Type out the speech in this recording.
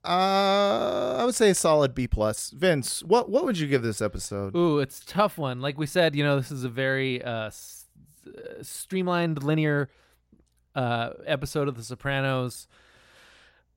I would say a solid B plus. Vince, what what would you give this episode? Ooh, it's a tough one. Like we said, you know, this is a very uh streamlined linear uh episode of the sopranos